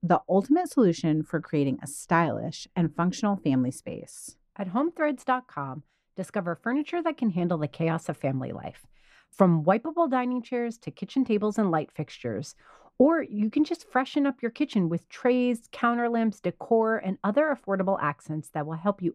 the ultimate solution for creating a stylish and functional family space at homethreads.com. Discover furniture that can handle the chaos of family life, from wipeable dining chairs to kitchen tables and light fixtures. Or you can just freshen up your kitchen with trays, counter lamps, decor, and other affordable accents that will help you